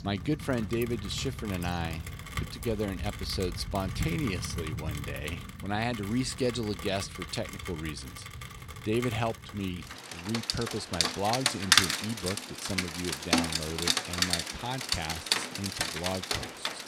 my good friend David Schiffrin and I put together an episode spontaneously one day when I had to reschedule a guest for technical reasons. David helped me repurpose my blogs into an ebook that some of you have downloaded and my podcasts into blog posts.